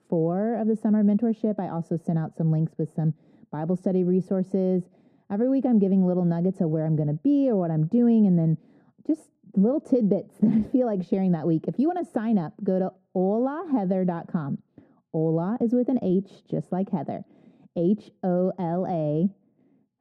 four of the summer mentorship i also sent out some links with some bible study resources every week i'm giving little nuggets of where i'm going to be or what i'm doing and then just little tidbits that i feel like sharing that week if you want to sign up go to olaheather.com Ola is with an H, just like Heather. H O L A,